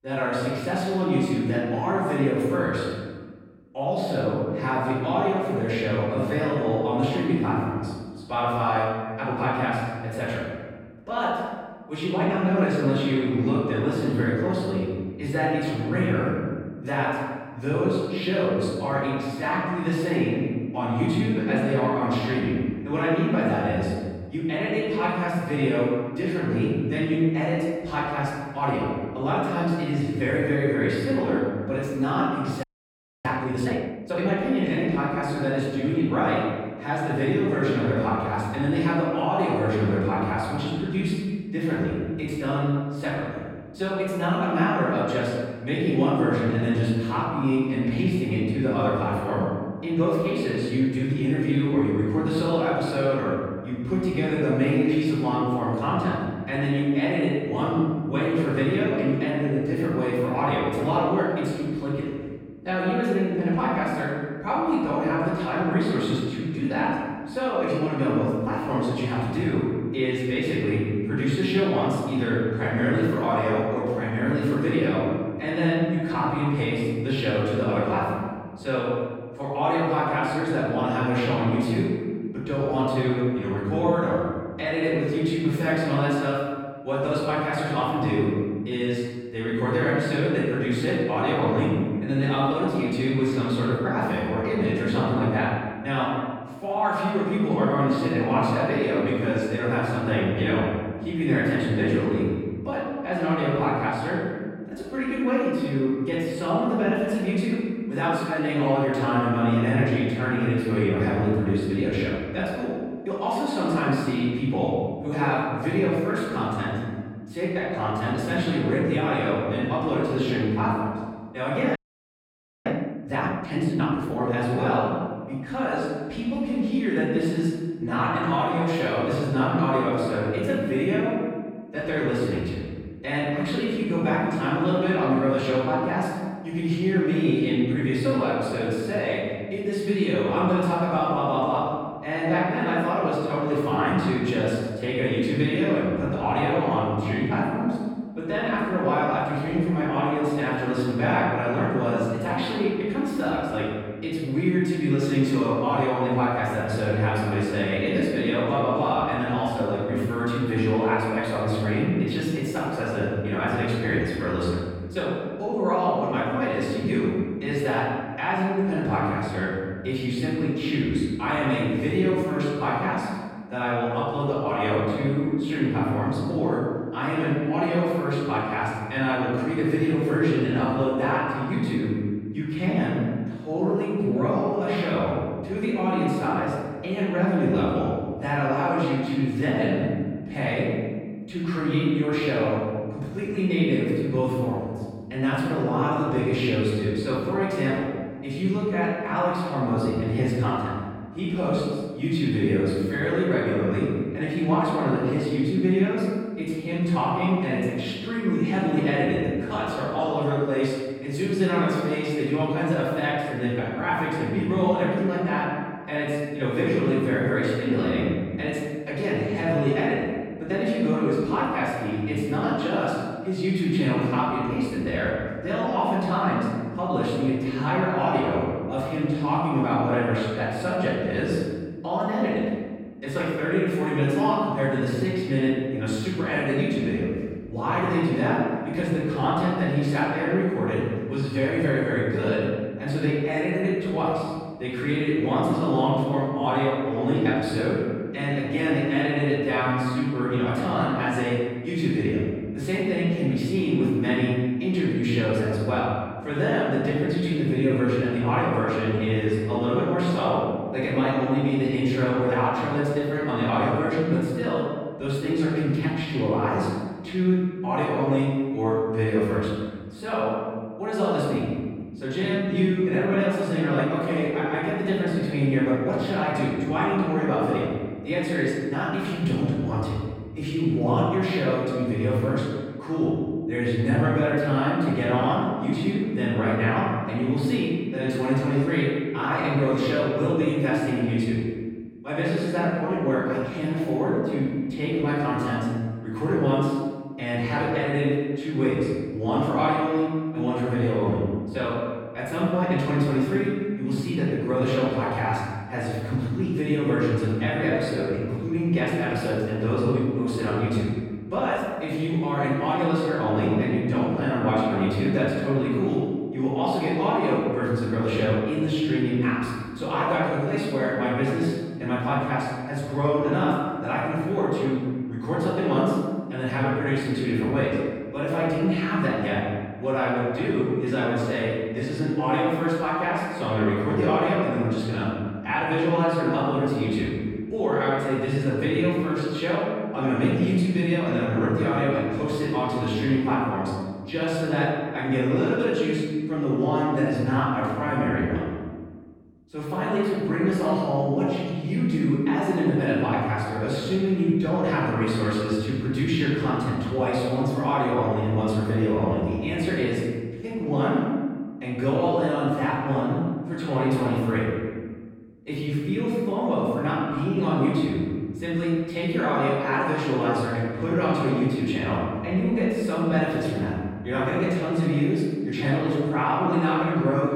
that are successful on youtube that are video first also have the audio for their show available on the streaming platforms spotify apple podcasts etc but what you might not notice unless you looked and listened very closely is that it's rare that those shows are exactly the same on youtube as they are on streaming and what I mean by that is, you edit a podcast video differently than you edit podcast audio. A lot of times it is very, very, very similar, but it's not exactly the same. So, in my opinion, any podcaster that is doing it right has the video version of their podcast and then they have the audio version of their podcast, which is produced differently. It's done separately. So, it's not a matter of just making one version and then just copying and pasting it to the other platform. In both cases, you do the interview or you record the solo episode or you put together the main piece of long form content and then you edit it one way for video and you edit it a different way for audio. It's a lot of work, it's duplicative. Now, you as an independent podcaster probably don't have the time and resources to do that. So, if you want to be on both platforms, what you have to do is basically produce the show once, either primarily for audio or primarily for video, and then you copy and paste the show to the other platform. So, for audio podcasters that want to have their show on YouTube but don't want to, you know, record or edit it with YouTube effects and all that stuff, what those podcasters often do is they record their episode, they produce it audio only, and then they upload it to YouTube with some sort of graphic or image or something like that. Now, far fewer people are going to sit and watch that video because they don't have something, you know, keeping their attention visually, but as an audio podcaster, that's a pretty good way to get some of the benefits of YouTube without spending all of your time and money and energy turning it into a you know, heavily produced video show. That's cool. You'll also sometimes see people who have video first content take that content, essentially rip the audio, and upload it to the streaming platforms. Now again, that tends to not perform as well because people can hear that this is not an audio show, this is not an audio episode, it's a video that they're listening to. And actually, if you go back in time a little bit on the Grow the Show podcast, you can hear me in previous solo episodes say, in this video, I'm gonna talk about blah, blah, blah. And back then I thought it was totally fine to just take a YouTube video and put the audio on streaming platforms. But then after a while, after hearing from my audience and after listening back, what I learned was it's actually, it kind of sucks. Like it's weird to be listening to an audio only podcast episode and have somebody say, in this video, blah, blah, blah. And then also like refer to visual aspects on the screen. It's just, it sucks as a, you know, as an experience for a listener. So Overall, what my point is to you is that as an independent podcaster, if you simply choose, I am a video first podcast that I will upload the audio to streaming platforms, or I am an audio first podcast and I will create a video version and upload that to YouTube, you can totally grow a show to the audience size and revenue level that allows you to then pay to create your show completely native to both formats. And that's what a lot of the biggest shows do. So, for example, if you look at Alex Harmozy and his content, he posts YouTube videos fairly regularly. And if you watch one of the, his YouTube videos, it's him talking and it's extremely heavily edited. The cuts are all over the place. It zooms in on its face. They do all kinds of effects and they've got graphics and B-roll and everything like that. And it's, you know, visually very, very stimulating. And it's, again, heavily edited. But then if you go to his podcast feed, it's not just... His YouTube channel copy and pasted there, they'll oftentimes publish the entire audio of him talking about whatever that subject is unedited. It's like 30 to 40 minutes long compared to the six minute, you know, super edited YouTube video. Why do they do that? Because the content that he sat there and recorded was very, very, very good. And so they edited it twice. They created it once as a long form audio only episode. And again, they edited it down super, you know, a ton as a YouTube video. The same thing can be seen with many interview shows as well. For them, the difference between the video version and the audio version is a little bit more subtle. Like it might only be the intro or the outro that's different on the audio version, but still, those things are contextualized to audio only or video first. So, what does all this mean? So, Jim, you and everybody else listening are like, okay, I, I get the difference between here, but what should I do? Do I need to worry about video? The answer is not if you don't want to if you want your show to be video first cool there's never a better time to get on youtube than right now and you will see that in 2023 i and grow the show will be investing in youtube my business is at a point where i can afford to take my content record it once and have it edited two ways one for audio only and one for video only so at some point in 2023, you will see that the Grow the Show podcast has complete video versions of every episode, including guest episodes, and those will be posted on YouTube. But if you are an audio listener only and you don't plan on watching on YouTube, that's totally cool. You will also get audio versions of Grow the Show in the streaming apps. So I've got to the place where my business and my podcast has grown enough that I can afford to record something once and then have it produced in two different ways. But if I didn't have that yet, what I would do is I would say, this is an audio first podcast. So I'm going to record the audio and then I'm just going to add a visualizer and upload it to YouTube. Or I would say, this is a video first show. I'm going to make the YouTube video and then I'm going to rip the audio and post it onto the streaming platforms just so that I can get a little bit of juice from the one that is not my primary one. So, finally, to bring this all home, what should you do as an independent podcaster, assuming you don't have the resources to produce your content twice, once for audio only and once for video only? The answer is pick one and go all in on that one for 2023. If you feel FOMO for not being on YouTube, simply take your audio, add a visualizer and put it onto a YouTube channel, and you will get some benefits from that. You're not going to get tons of views. Your channel is probably not going to grow